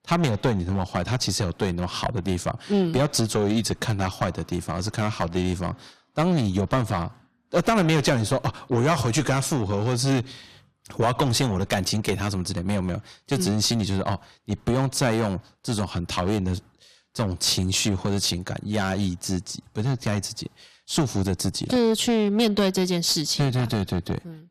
他没有对你那么坏，他其实有对你那么好的地方。嗯，不要执着于一直看他坏的地方，而是看他好的地方。当你有办法，呃，当然没有叫你说哦，我要回去跟他复合，或是我要贡献我的感情给他什么之类。没有，没有，就只是心里就是、嗯、哦，你不用再用这种很讨厌的这种情绪或者情感压抑自己，不是压抑自己，束缚着自己了，就是去面对这件事情。对对对对对